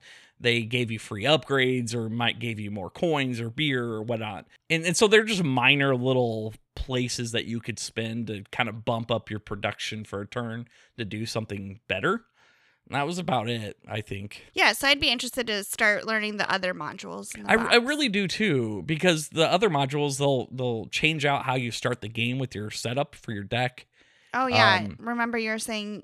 They gave you free upgrades or might gave you more coins or beer or whatnot. And, and so they're just minor little places that you could spend to kind of bump up your production for a turn to do something better. And that was about it, I think. Yeah, so I'd be interested to start learning the other modules. The I, I really do too, because the other modules they'll they'll change out how you start the game with your setup for your deck. Oh yeah! Um, Remember, you're saying